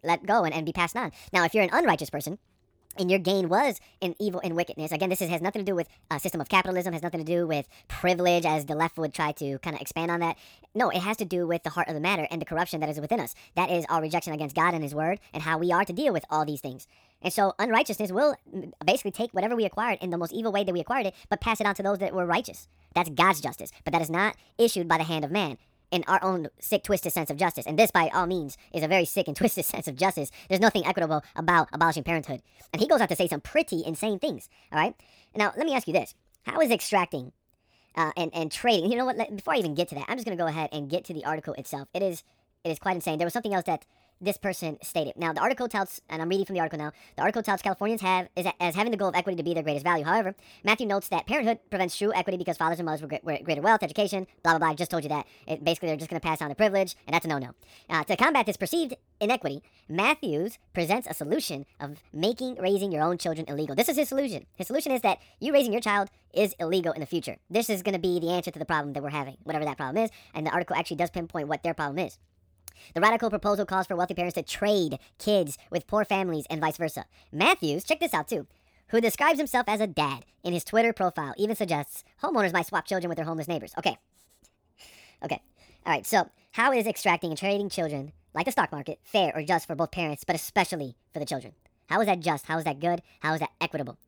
let go and, and be passed on now if you're an unrighteous person and your gain was in evil and wickedness again this is, has nothing to do with a system of capitalism has nothing to do with privilege as the left would try to kind of expand on that. No, it has to do with the heart of the matter and the corruption that is within us. That is our rejection against God and His Word and how we are to deal with all these things. And so, unrighteousness will basically take whatever we acquired in the most evil way that we acquired it, but pass it on to those that were righteous. That's God's justice, but that is not issued by the hand of man. In our own sick, twisted sense of justice, and this, by all means, is a very sick and twisted sense of justice. There's nothing equitable about abolishing parenthood, and he goes on to say some pretty insane things. All right, now let me ask you this: How is extracting uh, and and trading? You know what? Before I even get to that, I'm just going to go ahead and get to the article itself. It is it is quite insane. There was something else that. This person stated. Now, the article tells, and I'm reading from the article now. The article tells Californians have is that, as having the goal of equity to be their greatest value. However, Matthew notes that parenthood prevents true equity because fathers and mothers were, great, were at greater wealth, education, blah blah blah. I just told you that. It, basically, they're just going to pass on the privilege, and that's a no no. Uh, to combat this perceived inequity, Matthews. Presents a solution of making raising your own children illegal. This is his solution. His solution is that you raising your child is illegal in the future. This is going to be the answer to the problem that we're having, whatever that problem is. And the article actually does pinpoint what their problem is. The radical proposal calls for wealthy parents to trade kids with poor families and vice versa. Matthews, check this out too, who describes himself as a dad. In his Twitter profile, even suggests homeowners might swap children with their homeless neighbors. Okay. Okay. All right. So, how is extracting and trading children, like the stock market, fair or just for both parents, but especially for the children? How is that just? How is that good? How is that equitable?